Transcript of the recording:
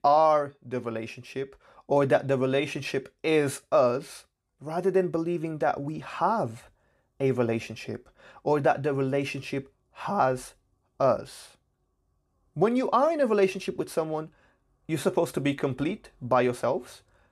are the relationship or that the relationship is us rather than believing that we have a relationship or that the relationship. Has us. When you are in a relationship with someone, you're supposed to be complete by yourselves